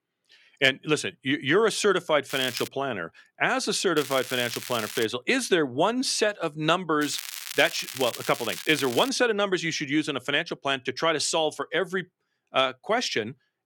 And listen, you're a certified financial planner. As a certified financial planner, Faisal, is there one set of numbers that should? Well, a couple of things. Is there one set of numbers you should use in a financial plan to try to solve for every uh, question,